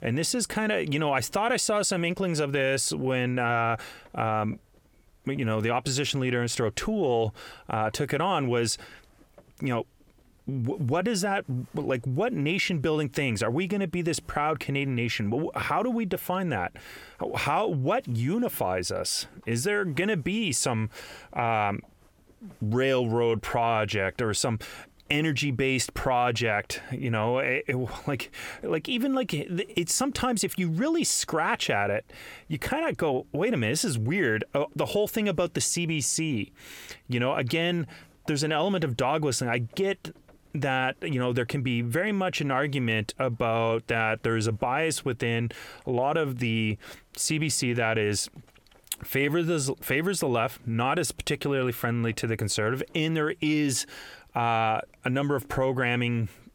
And this is kind of, you know, I thought I saw some inklings of this when, uh, um, you know, the opposition leader mr. Tool uh, took it on was, you know what is that like what nation building things are we going to be this proud canadian nation how do we define that how what unifies us is there going to be some um railroad project or some energy based project you know it, it, like like even like it, it's sometimes if you really scratch at it you kind of go wait a minute this is weird oh, the whole thing about the cbc you know again there's an element of dog whistling. I get that. You know, there can be very much an argument about that. There is a bias within a lot of the CBC that is favors the, favors the left, not as particularly friendly to the conservative. And there is uh, a number of programming